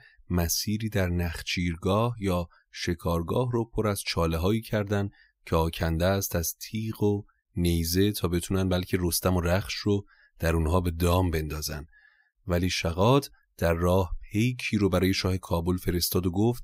مسیری در نخچیرگاه یا شکارگاه رو پر از چاله هایی کردن که آکنده است از تیغ و نیزه تا بتونن بلکه رستم و رخش رو در اونها به دام بندازن ولی شقاد در راه هیکی رو برای شاه کابل فرستاد و گفت